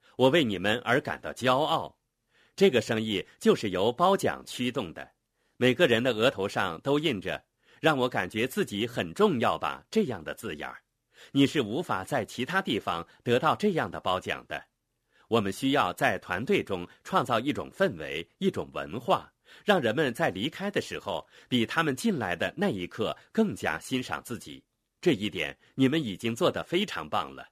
我为你们而感到骄傲。这个生意就是由褒奖驱动的，每个人的额头上都印着“让我感觉自己很重要吧”这样的字眼儿。你是无法在其他地方得到这样的褒奖的。我们需要在团队中创造一种氛围，一种文化。让人们在离开的时候，比他们进来的那一刻更加欣赏自己。这一点，你们已经做得非常棒